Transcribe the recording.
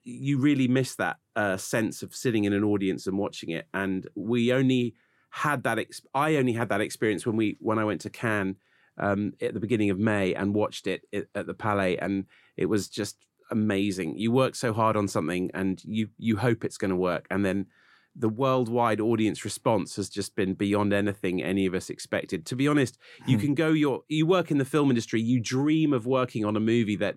you really miss that uh, sense of sitting in an audience and watching it and we only had that ex- i only had that experience when we when i went to cannes um, at the beginning of may and watched it at the palais and it was just amazing you work so hard on something and you you hope it's going to work and then The worldwide audience response has just been beyond anything any of us expected. To be honest, you can go. Your you work in the film industry. You dream of working on a movie that